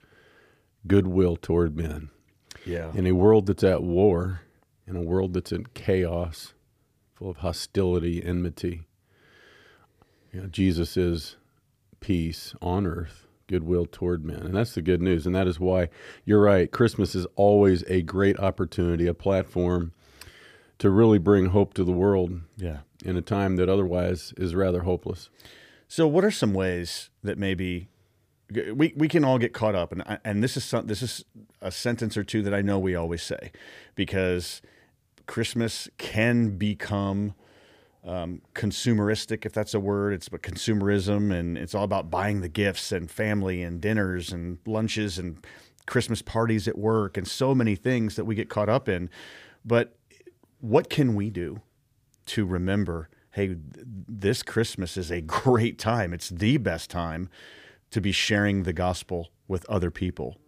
Goodwill toward men. Yeah. In a world that's at war, in a world that's in chaos, full of hostility, enmity, you know, Jesus is peace on earth, goodwill toward men. And that's the good news. And that is why you're right, Christmas is always a great opportunity, a platform to really bring hope to the world. Yeah. In a time that otherwise is rather hopeless. So what are some ways that maybe we, we can all get caught up, and I, and this is some, This is a sentence or two that I know we always say, because Christmas can become um, consumeristic, if that's a word. It's but consumerism, and it's all about buying the gifts, and family, and dinners, and lunches, and Christmas parties at work, and so many things that we get caught up in. But what can we do to remember? Hey, this Christmas is a great time. It's the best time. To be sharing the gospel with other people,